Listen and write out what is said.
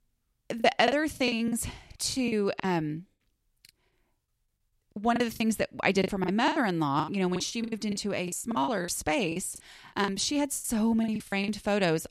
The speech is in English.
the other things to um one of the things that I did for my mother-in-law, you know, when she moved into a smaller space, um, she had so many framed photos